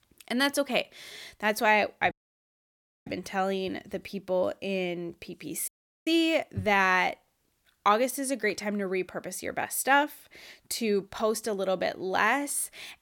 And that's okay. That's why I've been telling the people in PPC that August is a great time to repurpose your best stuff, to post a little bit less,